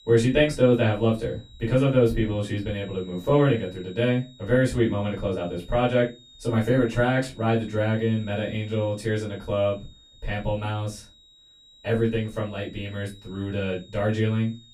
where she thanks those that have loved her. Because of those people, she's been able to move forward and get through today. A very sweet moment to close out this project. So, my favorite tracks Ride the Dragon, Meta Angel, Tears in a Club, Pample Mouse, everything from Light Beamers through to Darjeeling.